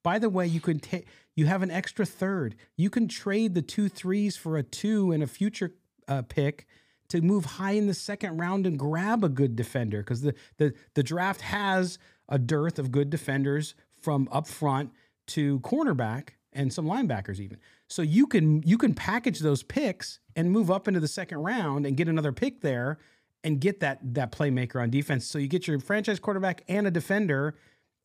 by the way you can take you have an extra third you can trade the two threes for a two and a future uh, pick to move high in the second round and grab a good defender because the, the the draft has a dearth of good defenders from up front to cornerback and some linebackers even so you can you can package those picks and move up into the second round and get another pick there. And get that that playmaker on defense, so you get your franchise quarterback and a defender,